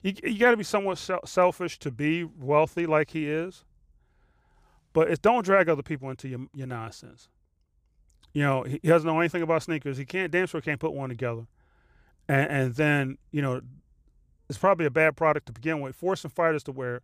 you, you got to be somewhat selfish to be wealthy like he is. But it don't drag other people into your your nonsense. You know, he doesn't know anything about sneakers. He can't damn sure can't put one together. And and then you know, it's probably a bad product to begin with. forcing fighters to wear,